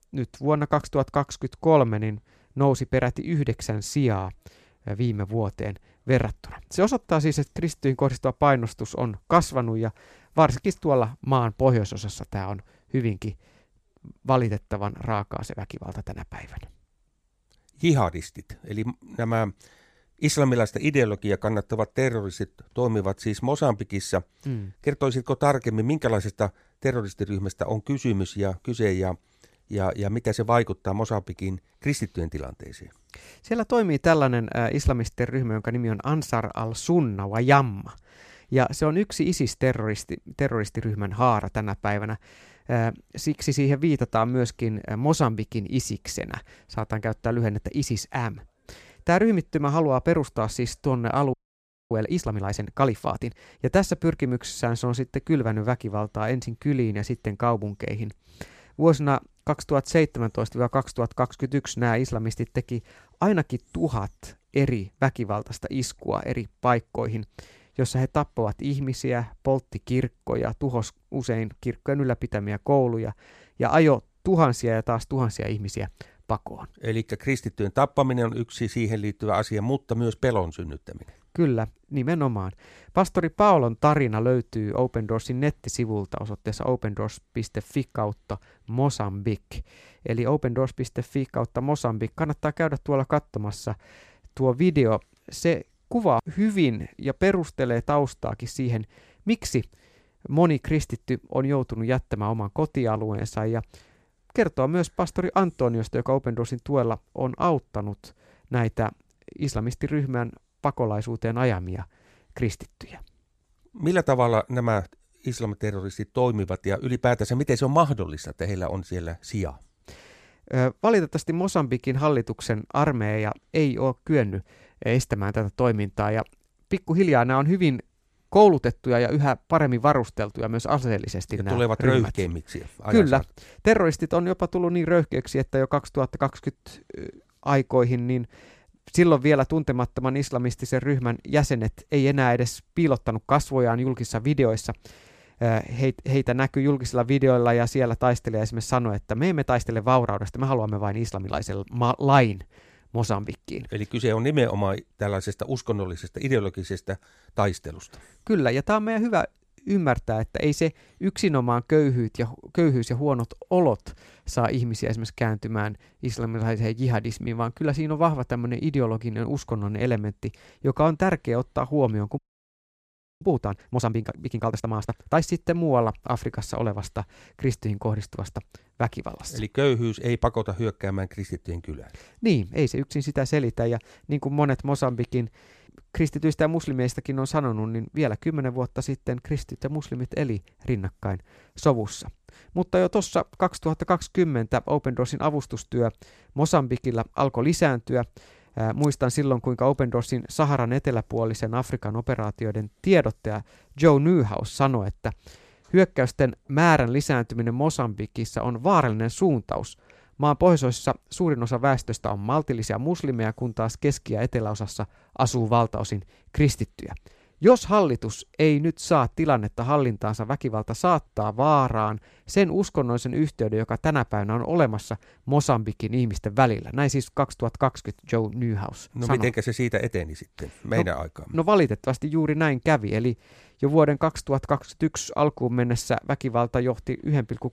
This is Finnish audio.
nyt vuonna 2023 niin nousi peräti yhdeksän sijaa viime vuoteen verrattuna. Se osoittaa siis, että kristyyn kohdistuva painostus on kasvanut. Ja varsinkin tuolla maan pohjoisosassa tämä on hyvinkin valitettavan raakaa tänä päivänä. Jihadistit, eli nämä. Islamilaista ideologiaa kannattavat terroristit toimivat siis Mosambikissa. Hmm. Kertoisitko tarkemmin, minkälaisesta terroristiryhmästä on kysymys ja, kyse ja, ja, ja mitä se vaikuttaa Mosambikin kristittyjen tilanteisiin? Siellä toimii tällainen ä, islamisten ryhmä, jonka nimi on Ansar al-Sunna wa-Jamma. Ja se on yksi ISIS-terroristiryhmän ISIS-terroristi, haara tänä päivänä. Ä, siksi siihen viitataan myöskin ä, Mosambikin isiksenä. Saataan käyttää lyhennettä ISIS-M. Tämä ryhmittymä haluaa perustaa siis tuonne alueelle islamilaisen kalifaatin. Ja tässä pyrkimyksessään se on sitten kylvännyt väkivaltaa ensin kyliin ja sitten kaupunkeihin. Vuosina 2017-2021 nämä islamistit teki ainakin tuhat eri väkivaltaista iskua eri paikkoihin, jossa he tappavat ihmisiä, poltti kirkkoja, tuhos usein kirkkojen ylläpitämiä kouluja ja ajo tuhansia ja taas tuhansia ihmisiä Eli kristittyjen tappaminen on yksi siihen liittyvä asia, mutta myös pelon synnyttäminen. Kyllä, nimenomaan. Pastori Paulon tarina löytyy Open Doorsin nettisivulta osoitteessa opendoors.fi kautta Mosambik. Eli opendoors.fi kautta Mosambik. Kannattaa käydä tuolla katsomassa tuo video. Se kuvaa hyvin ja perustelee taustaakin siihen, miksi moni kristitty on joutunut jättämään oman kotialueensa ja kertoa myös pastori Antoniosta, joka Open Doorsin tuella on auttanut näitä islamistiryhmän pakolaisuuteen ajamia kristittyjä. Millä tavalla nämä islamiterroristit toimivat ja ylipäätänsä miten se on mahdollista, että heillä on siellä sijaa? Valitettavasti Mosambikin hallituksen armeija ei ole kyennyt estämään tätä toimintaa ja pikkuhiljaa nämä on hyvin Koulutettuja ja yhä paremmin varusteltuja myös aseellisesti. Ne tulevat ryhmät. röyhkeämmiksi. Ajansa. Kyllä. Terroristit on jopa tullut niin röyhkeiksi, että jo 2020 aikoihin, niin silloin vielä tuntemattoman islamistisen ryhmän jäsenet ei enää edes piilottanut kasvojaan julkissa videoissa. He, heitä näkyy julkisilla videoilla ja siellä taistelija esimerkiksi sanoi, että me emme taistele vauraudesta, me haluamme vain islamilaisen lain. Eli kyse on nimenomaan tällaisesta uskonnollisesta ideologisesta taistelusta. Kyllä, ja tämä on meidän hyvä ymmärtää, että ei se yksinomaan ja, köyhyys ja huonot olot saa ihmisiä esimerkiksi kääntymään islamilaiseen jihadismiin, vaan kyllä siinä on vahva tämmöinen ideologinen uskonnollinen elementti, joka on tärkeä ottaa huomioon, kun puhutaan Mosambikin kaltaisesta maasta tai sitten muualla Afrikassa olevasta kristyihin kohdistuvasta. Eli köyhyys ei pakota hyökkäämään kristittyjen kylään. Niin, ei se yksin sitä selitä. Ja niin kuin monet Mosambikin kristityistä ja muslimeistakin on sanonut, niin vielä kymmenen vuotta sitten kristit ja muslimit eli rinnakkain sovussa. Mutta jo tuossa 2020 Open Doorsin avustustyö Mosambikilla alkoi lisääntyä. muistan silloin, kuinka Open Doorsin Saharan eteläpuolisen Afrikan operaatioiden tiedottaja Joe Newhouse sanoi, että Hyökkäysten määrän lisääntyminen Mosambikissa on vaarallinen suuntaus. Maan pohjoisissa suurin osa väestöstä on maltillisia muslimeja, kun taas keski- ja eteläosassa asuu valtaosin kristittyjä. Jos hallitus ei nyt saa tilannetta hallintaansa, väkivalta saattaa vaaraan sen uskonnollisen yhteyden, joka tänä päivänä on olemassa Mosambikin ihmisten välillä. Näin siis 2020, Joe Newhouse. No miten se siitä eteni sitten meidän no, aikaan? No valitettavasti juuri näin kävi. Eli jo vuoden 2021 alkuun mennessä väkivalta johti